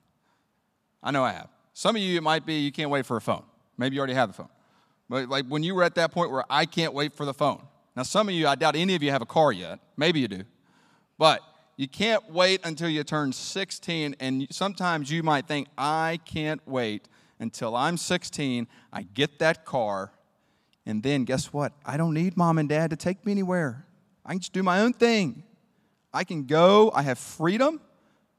i know i have some of you it might be you can't wait for a phone maybe you already have the phone but like when you were at that point where i can't wait for the phone now some of you i doubt any of you have a car yet maybe you do but you can't wait until you turn 16 and sometimes you might think i can't wait until I'm 16, I get that car, and then guess what? I don't need mom and dad to take me anywhere. I can just do my own thing. I can go, I have freedom,